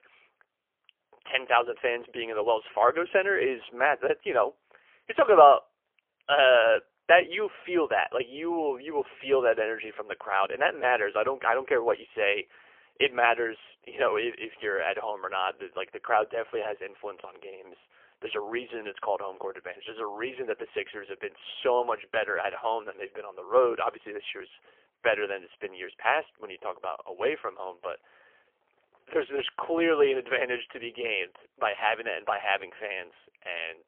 10,000 fans being in the wells fargo center is Matt, that you know you're talking about uh that you feel that like you will you will feel that energy from the crowd and that matters i don't i don't care what you say it matters you know if, if you're at home or not the, like the crowd definitely has influence on games there's a reason it's called home court advantage there's a reason that the sixers have been so much better at home than they've been on the road obviously this year's Better than it's been years past when you talk about away from home, but there's there's clearly an advantage to be gained by having that and by having fans, and